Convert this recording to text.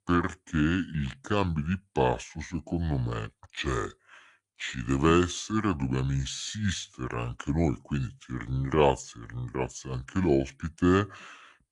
perché il cambio di passo, secondo me, c'è. Ci deve essere, dobbiamo insistere anche noi. Quindi ti ringrazio e ringrazio anche l'ospite,